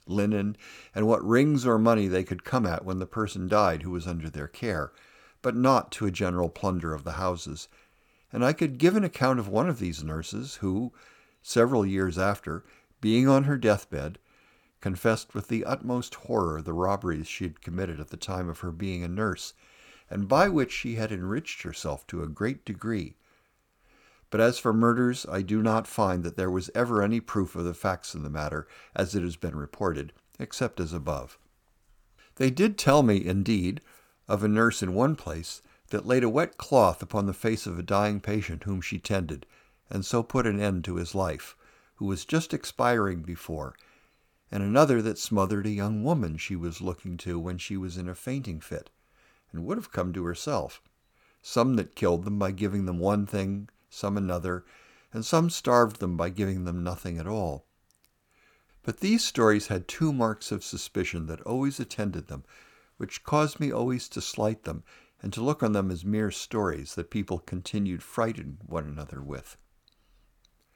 linen, and what rings or money they could come at when the person died who was under their care, but not to a general plunder of the houses; and I could give an account of one of these nurses, who, several years after, being on her deathbed confessed with the utmost horror the robberies she had committed at the time of her being a nurse and by which she had enriched herself to a great degree but as for murders i do not find that there was ever any proof of the facts in the matter as it has been reported except as above they did tell me indeed of a nurse in one place that laid a wet cloth upon the face of a dying patient whom she tended and so put an end to his life was just expiring before and another that smothered a young woman she was looking to when she was in a fainting fit and would have come to herself some that killed them by giving them one thing some another and some starved them by giving them nothing at all but these stories had two marks of suspicion that always attended them which caused me always to slight them and to look on them as mere stories that people continued frightened one another with